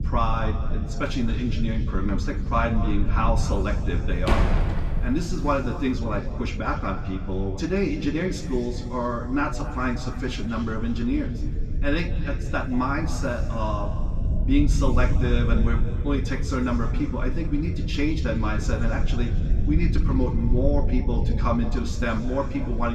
pride, in, especially in the engineering programs, take pride in being how selective they are. And this is one of the things where I push back on people. today, engineering schools are not supplying sufficient number of engineers. and I think that's that mindset of being selective and we're only take a certain number of people i think we need to change that mindset and actually we need to promote more people to come into the stem more people